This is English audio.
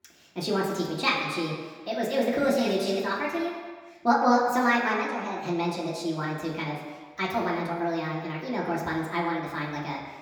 And she wants to teach me Czech and she, it was it was the coolest she thing, dude. Just, did she, she just offer it to you? Well, well. So my my mentor had had mentioned that she wanted to kind of. I told my mentor early on in our email correspondence. I wanted to find like a